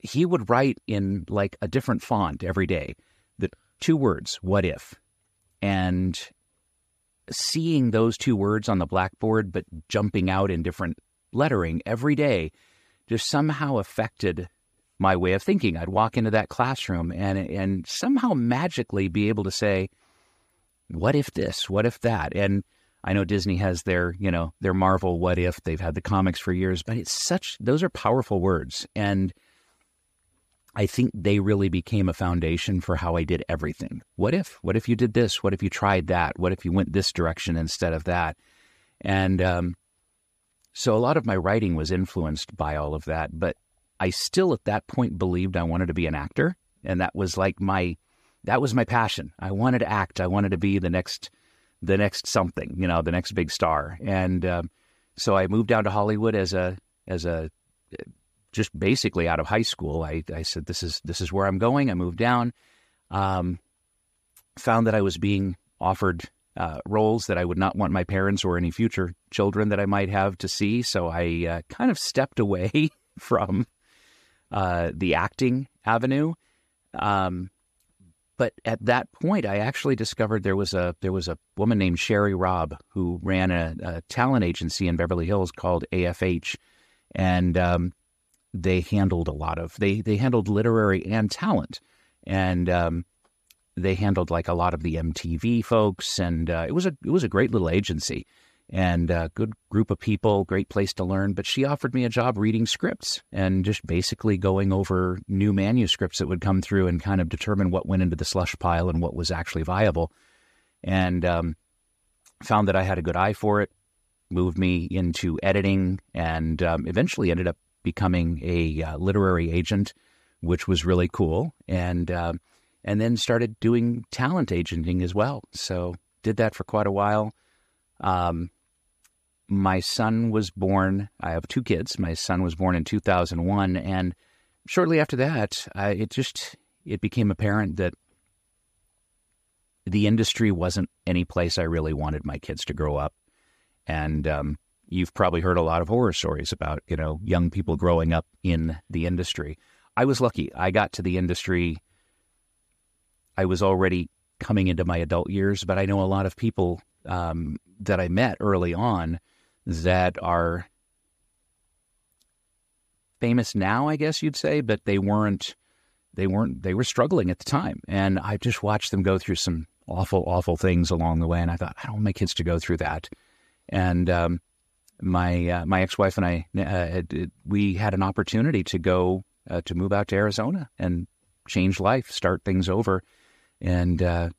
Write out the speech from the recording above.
he would write in like a different font every day the two words what if and seeing those two words on the blackboard but jumping out in different lettering every day just somehow affected my way of thinking i'd walk into that classroom and and somehow magically be able to say what if this what if that and I know Disney has their, you know, their Marvel "What If"? They've had the comics for years, but it's such; those are powerful words, and I think they really became a foundation for how I did everything. What if? What if you did this? What if you tried that? What if you went this direction instead of that? And um, so, a lot of my writing was influenced by all of that, but I still, at that point, believed I wanted to be an actor, and that was like my, that was my passion. I wanted to act. I wanted to be the next. The next something, you know, the next big star. And um, so I moved down to Hollywood as a, as a, just basically out of high school. I, I said, this is, this is where I'm going. I moved down, um, found that I was being offered, uh, roles that I would not want my parents or any future children that I might have to see. So I, uh, kind of stepped away from, uh, the acting avenue. Um, but at that point, I actually discovered there was a there was a woman named Sherry Robb who ran a, a talent agency in Beverly Hills called AFH, and um, they handled a lot of they, they handled literary and talent, and um, they handled like a lot of the MTV folks, and uh, it was a it was a great little agency and a good group of people, great place to learn, but she offered me a job reading scripts and just basically going over new manuscripts that would come through and kind of determine what went into the slush pile and what was actually viable. And um found that I had a good eye for it, moved me into editing and um, eventually ended up becoming a uh, literary agent, which was really cool, and uh, and then started doing talent agenting as well. So did that for quite a while. Um my son was born. I have two kids. My son was born in 2001, and shortly after that, I, it just it became apparent that the industry wasn't any place I really wanted my kids to grow up. And um, you've probably heard a lot of horror stories about you know young people growing up in the industry. I was lucky. I got to the industry. I was already coming into my adult years, but I know a lot of people um, that I met early on. That are famous now, I guess you'd say, but they weren't. They weren't. They were struggling at the time, and I just watched them go through some awful, awful things along the way. And I thought, I don't want my kids to go through that. And um, my uh, my ex wife and I, uh, we had an opportunity to go uh, to move out to Arizona and change life, start things over. And uh,